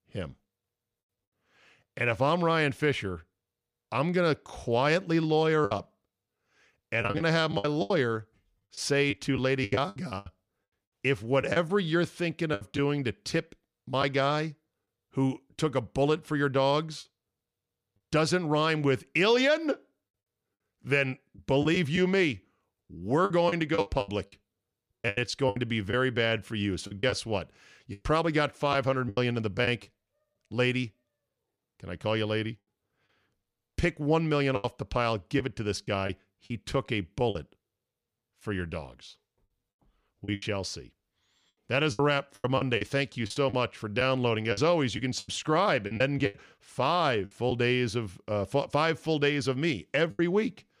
him? And if I'm Ryan Fisher, I'm going to quietly lawyer up and I'm going to have my lawyer say to Lady Gaga, if whatever you're thinking of doing to tip my guy who took a bullet for your dogs doesn't rhyme with Illion, then believe you me, we're going to go public. And it's going to be very bad for you. So guess what? You probably got five hundred million in the bank, lady. Can I call you lady? Pick one million off the pile. Give it to this guy. He took a bullet for your dogs. We shall see. That is a wrap for a Monday. Thank you so much for downloading. As always, you can subscribe and then get five full days of uh, f- five full days of me every week,